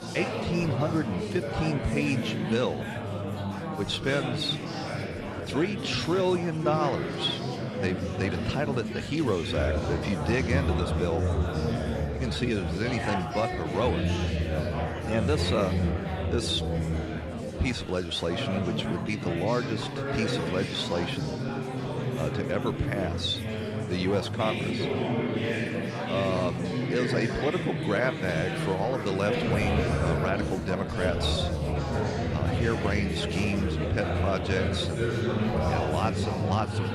eighteen hundred and fifteen-page bill, which spends three trillion dollars. They've they've entitled it the Heroes Act, but if you dig into this bill, you can see it is anything but heroic. And this, uh, this. Piece of legislation, which would be the largest piece of legislation uh, to ever pass the U.S. Congress, um, is a political grab bag for all of the left wing uh, radical Democrats' uh, harebrained schemes and pet projects and, and lots and lots of